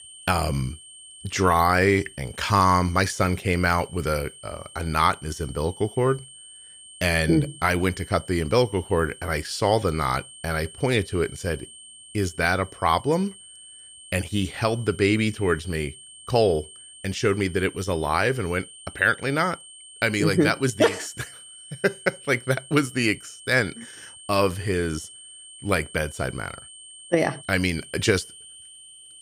Um, Dry and calm. My son came out with a a, a knot in his umbilical cord, and mm-hmm. I went to cut the umbilical cord, and I saw the knot, and I pointed to it and said, "Is that a problem?" And he held the baby towards me, Cole, and showed me that it was alive, and went apparently not. I mean, like mm-hmm. that was the ex- like that was the extent of his like bedside manner. Yeah, I mean just.